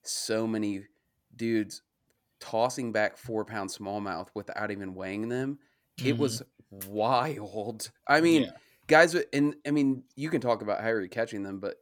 so many dudes tossing back four pound smallmouth without even weighing them mm-hmm. it was wild i mean yeah. guys and i mean you can talk about how you catching them but